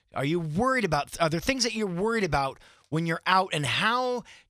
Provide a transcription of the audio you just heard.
Are you worried about, are there things that you're worried about when you're out? And how